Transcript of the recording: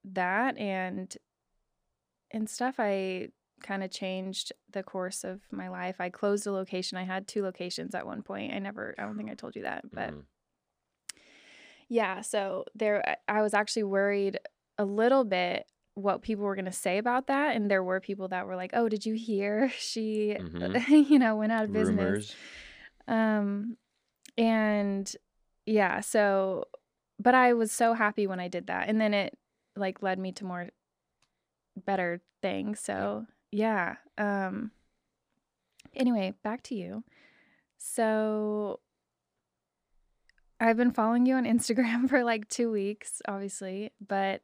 that and and stuff i kind of changed the course of my life i closed a location i had two locations at one point i never i don't think i told you that but mm-hmm. yeah so there i was actually worried a little bit what people were going to say about that and there were people that were like oh did you hear she mm-hmm. you know went out of Rumors. business um and yeah so but i was so happy when i did that and then it like led me to more better things so yeah, yeah. um anyway back to you so i've been following you on instagram for like 2 weeks obviously but